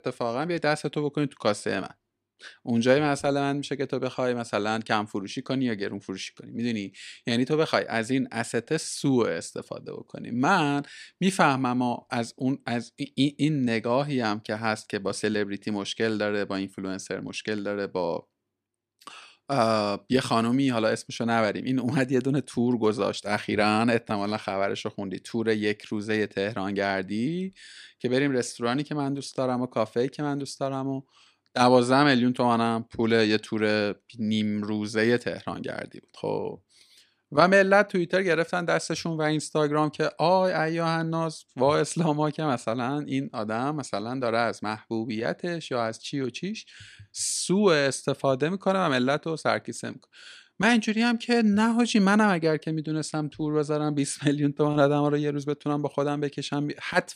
اتفاقا بیای دست تو بکنی تو کاسه من اونجای مثلا میشه که تو بخوای مثلا کم فروشی کنی یا گرون فروشی کنی میدونی یعنی تو بخوای از این است سو استفاده کنی من میفهمم و از اون از این, این نگاهی هم که هست که با سلبریتی مشکل داره با اینفلوئنسر مشکل داره با یه خانومی حالا اسمشو نبریم این اومد یه دونه تور گذاشت اخیرا احتمالا خبرشو خوندی تور یک روزه تهرانگردی که بریم رستورانی که من دوست دارم و کافه که من دوست دارم و دوازده میلیون تومنم پول یه تور نیم روزه تهران گردی بود خب و ملت توییتر گرفتن دستشون و اینستاگرام که آی ایا هناز وا اسلاما که مثلا این آدم مثلا داره از محبوبیتش یا از چی و چیش سو استفاده میکنه و ملت رو سرکیسه میکنه من اینجوری هم که نه حاجی منم اگر که میدونستم تور بذارم 20 میلیون تومن آدم رو یه روز بتونم با خودم بکشم بی...